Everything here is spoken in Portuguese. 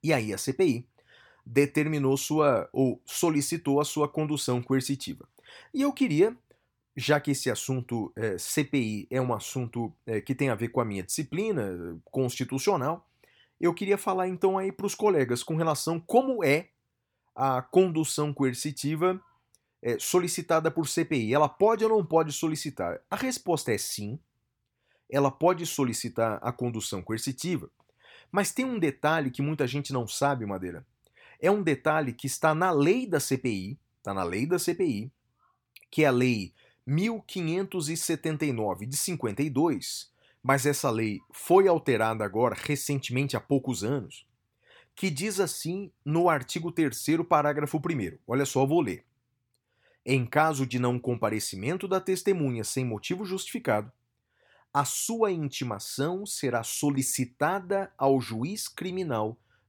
E aí a CPI determinou sua ou solicitou a sua condução coercitiva. E eu queria, já que esse assunto eh, CPI é um assunto eh, que tem a ver com a minha disciplina eh, constitucional, eu queria falar então aí para os colegas com relação como é a condução coercitiva eh, solicitada por CPI, Ela pode ou não pode solicitar. A resposta é sim, ela pode solicitar a condução coercitiva. Mas tem um detalhe que muita gente não sabe madeira. É um detalhe que está na lei da CPI, está na lei da CPI, que é a lei 1579 de 52, mas essa lei foi alterada agora recentemente há poucos anos, que diz assim no artigo 3 parágrafo 1 Olha só eu vou ler. Em caso de não comparecimento da testemunha sem motivo justificado, a sua intimação será solicitada ao juiz criminal